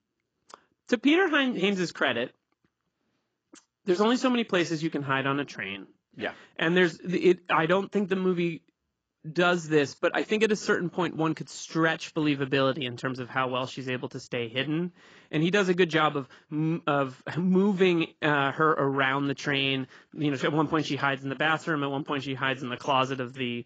to Peter Hames's credit. There's only so many places you can hide on a train. Yeah, and there's it. I don't think the movie does this but i think at a certain point one could stretch believability in terms of how well she's able to stay hidden and he does a good job of of moving uh, her around the train you know at one point she hides in the bathroom at one point she hides in the closet of the